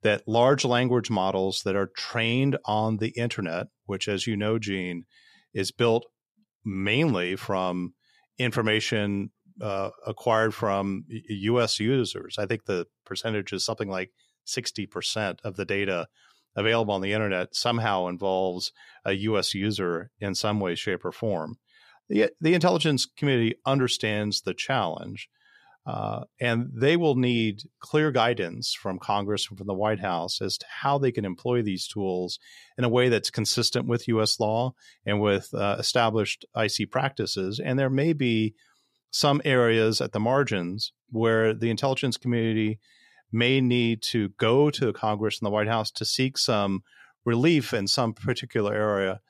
that large language models that are trained on the internet which as you know gene is built mainly from information uh, acquired from US users i think the percentage is something like 60% of the data Available on the internet somehow involves a U.S. user in some way, shape, or form. The, the intelligence community understands the challenge uh, and they will need clear guidance from Congress and from the White House as to how they can employ these tools in a way that's consistent with U.S. law and with uh, established IC practices. And there may be some areas at the margins where the intelligence community. May need to go to Congress and the White House to seek some relief in some particular area